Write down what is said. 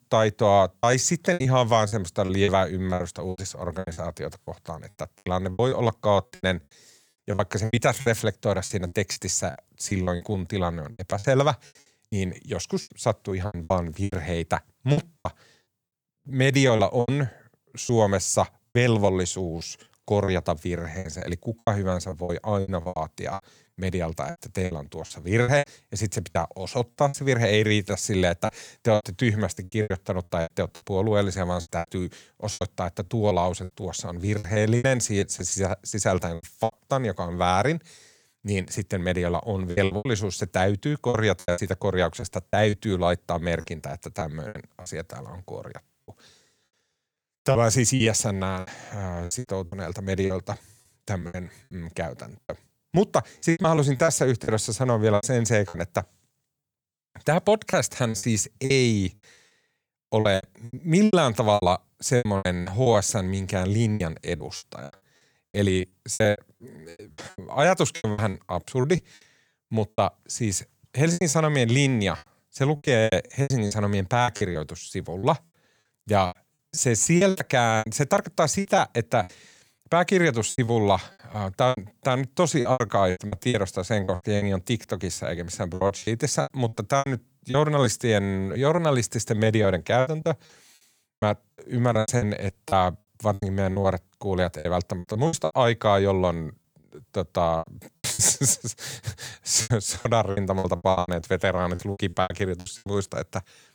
tai sitten ihan vaan semmoista lievää ymmärrystä uutisorganisaatiota kohtaan, että tilanne voi olla kaoottinen ja vaikka se pitäisi reflektoida siinä tekstissä silloin, kun tilanne on epäselvä, niin joskus sattuu ihan vaan virheitä, mutta medioilla on Suomessa velvollisuus Korjata virheensä. Eli kuka hyvänsä voi aina vaatia medialta, että teillä on tuossa virhe. Ja sitten se pitää osoittaa, se virhe ei riitä sille, että te olette tyhmästi kirjoittanut tai että te olette puolueellisia, vaan se täytyy osoittaa, että tuo lause tuossa on virheellinen. Se sisältää jonkun faktan, joka on väärin. Niin sitten medialla on velvollisuus, se täytyy korjata ja siitä korjauksesta täytyy laittaa merkintä, että tämmöinen asia täällä on korjattu. Tämä siis ISN sitoutuneelta medioilta tämmöinen mm, käytäntö. Mutta sitten mä halusin tässä yhteydessä sanoa vielä sen seikan, että tämä podcast hän siis ei ole millään tavalla semmoinen HSN minkään linjan edustaja. Eli se ajatuskin on vähän absurdi, mutta siis Helsingin Sanomien linja, se lukee Helsingin Sanomien pääkirjoitussivulla ja se sieltäkään, se tarkoittaa sitä, että pääkirjoitussivulla, äh, tämä on, on nyt tosi arkaista, mä tiedostan sen, koska jengi on TikTokissa eikä missään broadsheetissä, mutta tämä on nyt journalistien, journalististen medioiden käytäntö. Mä ymmärrän sen, että varsinkin meidän nuoret kuulijat ei välttämättä muista aikaa, jolloin tota, sodan rintamalta palanneet veteraanit luki pääkirjoitussivuista, että mi,